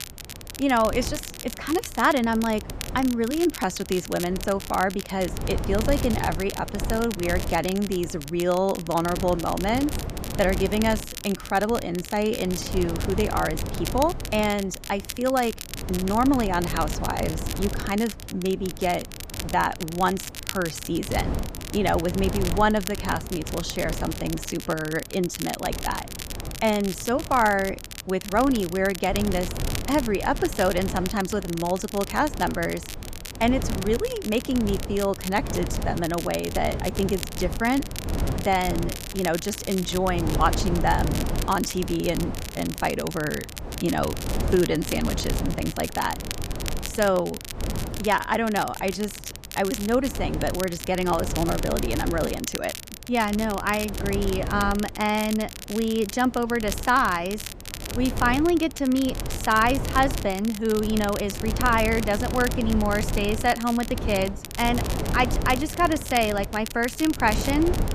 you know it's just it's kind of sad and I'm like I'm really impressed with these women so far because it feels like in every episode we are getting these real vulnerable moments that are giving us incredible insight into who they are as people and I feel like normally on housewives you kind of maybe get that once per season you know with maybe one of the castmates will share something super intimate like that and so far with roni we're getting this every episode and sometimes with multiple cast members and it's really making me feel connected to them in a way that i think is different than you know just enjoying watching them on tv and and fight over you know Food and sandwiches and things like that. So, yeah, I don't know. I just, I was noticing that we're just getting all this vulnerability and I'm really into it. Yeah, no, I agree. Um, and we jump over to size. We finally get to meet Sai's husband, who, you know, is retired, doesn't work anymore, stays at home with the kids. And I, I just got to say, like, my first impression,